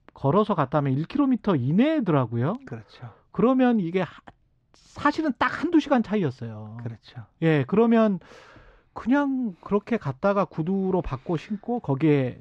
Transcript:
걸어서 갔다면 1km 이내더라고요 그렇죠. 그러면 이게 사실은 딱한두 시간 차이였어요. 그렇죠. 예, 그러면 그냥 그렇게 갔다가 구두로 받고 신고 거기에